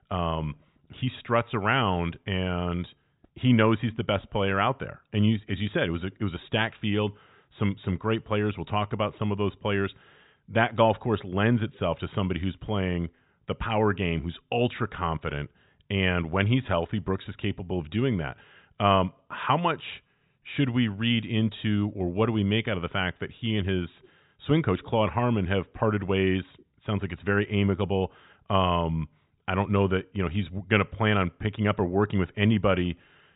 um, he struts around and he knows he's the best player out there and you as you said it was a, it was a stacked field some, some great players. We'll talk about some of those players. That golf course lends itself to somebody who's playing the power game who's ultra confident. And when he's healthy, Brooks is capable of doing that. Um, how much should we read into, or what do we make out of the fact that he and his swing coach, Claude Harmon, have parted ways? It sounds like it's very amicable. Um, I don't know that, you know, he's going to plan on picking up or working with anybody